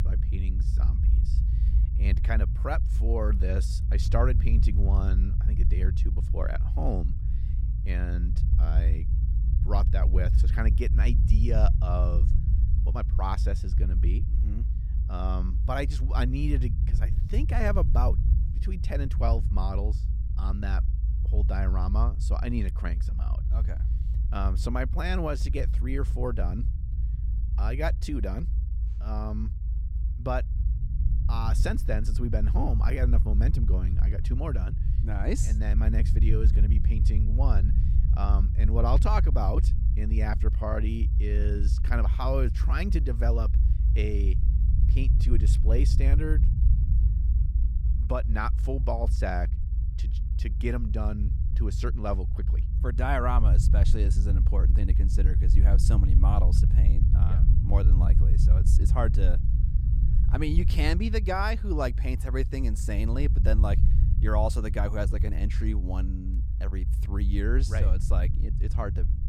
by painting zombies and to kind of prep for this i started painting one i think a day or two before at home and i brought that with so to kind of get an idea of what my process is going to be mm-hmm. um, but i just i needed it because i think i have about between 10 and 12 models on that Whole diorama, so I need to crank some out. Okay. Um, so, my plan was to get three or four done. I got two done. Um, but uh, since then, since we've been home, I got enough momentum going. I got two more done. Nice. And then my next video is going to be painting one. Um, and what I'll talk about in the after party is kind of how I was trying to develop a paint to a display standard, but not full ball stack. To, to get them done to a certain level quickly for diorama especially this is an important thing to consider because you have so many models to paint um, yeah. more than likely so it's it's hard to I mean you can be the guy who like paints everything insanely but then like you're also the guy who has like an entry one every three years right. so it's like it, it's hard to